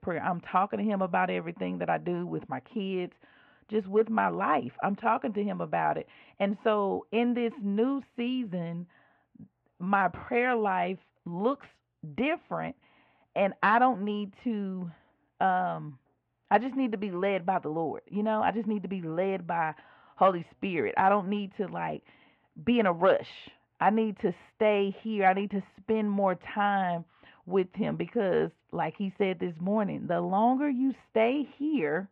prayer. I'm talking to him about everything that I do with my kids just with my life. I'm talking to him about it. And so in this new season, my prayer life looks different, and I don't need to um I just need to be led by the Lord, you know? I just need to be led by Holy Spirit. I don't need to like be in a rush. I need to stay here. I need to spend more time with him because like he said this morning, the longer you stay here,